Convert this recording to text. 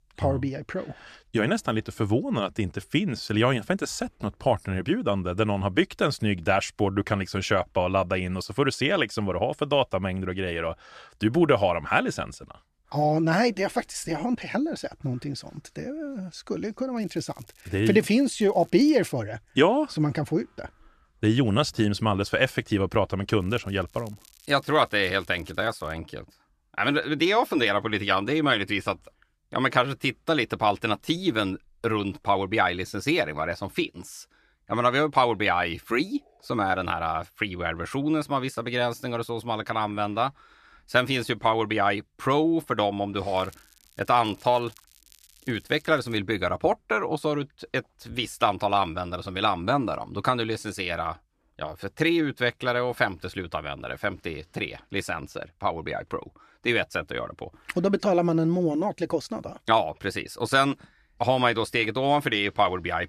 Power BI Pro. Jag är nästan lite förvånad att det inte finns, eller jag har inte sett något partnererbjudande där någon har byggt en snygg dashboard du kan liksom köpa och ladda in och så får du se liksom vad du har för datamängder och grejer och du borde ha de här licenserna. Ja, nej, det, är faktiskt, det har jag faktiskt Jag har inte heller sett någonting sånt. Det skulle kunna vara intressant, det är, för det finns ju api för det. Ja. Så man kan få ut det. Det är Jonas team som är alldeles för effektiva att prata med kunder som hjälper dem. Jag tror att det är helt enkelt det är så enkelt. Det jag funderar på lite grann, det är möjligtvis att Ja men kanske titta lite på alternativen runt Power BI licensiering Vad det är som finns. Jag menar vi har Power BI Free som är den här freeware-versionen som har vissa begränsningar och så som alla kan använda. Sen finns ju Power BI Pro för dem om du har ett antal utvecklare som vill bygga rapporter och så har du ett visst antal användare som vill använda dem. Då kan du licensiera Ja, för tre utvecklare och femte slutanvändare. 53 licenser. Power BI Pro. Det är ju ett sätt att göra det på. Och då betalar man en månatlig kostnad? Då. Ja, precis. Och sen har man ju då steget för det är ju BI